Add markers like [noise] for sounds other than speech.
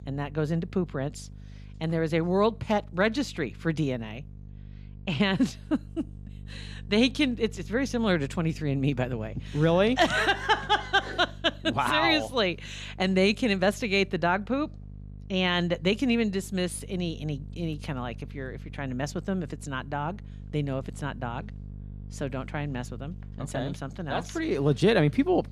and that goes into poo prints. And there is a world pet registry for DNA, and [laughs] they can. It's, it's very similar to Twenty Three and Me, by the way. Really? [laughs] wow. Seriously, and they can investigate the dog poop. And they can even dismiss any any any kind of like if you're if you're trying to mess with them if it's not dog they know if it's not dog so don't try and mess with them and okay. send them something else that's pretty legit I mean people